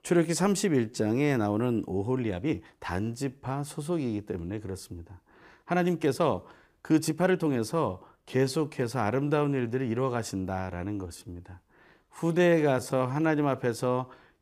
출애굽기 31장에 나오는 오홀리압이 단지파 소속이기 때문에 그렇습니다. 하나님께서 그 지파를 통해서 계속해서 아름다운 일들을 이루어 가신다라는 것입니다. 후대에 가서 하나님 앞에서